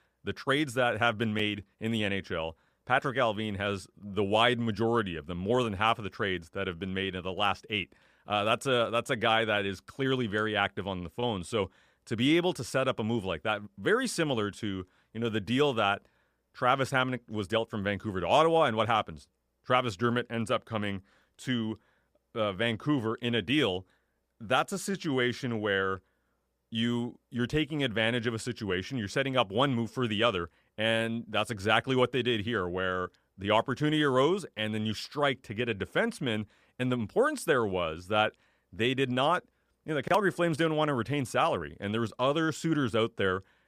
The trades that have been made in the NHL, Patrick Alvine has the wide majority of them, more than half of the trades that have been made in the last eight. Uh, that's a that's a guy that is clearly very active on the phone. So to be able to set up a move like that, very similar to. You know the deal that Travis Hamnick was dealt from Vancouver to Ottawa, and what happens? Travis Dermott ends up coming to uh, Vancouver in a deal. That's a situation where you are taking advantage of a situation. You're setting up one move for the other, and that's exactly what they did here. Where the opportunity arose, and then you strike to get a defenseman. And the importance there was that they did not. You know, the Calgary Flames didn't want to retain salary, and there was other suitors out there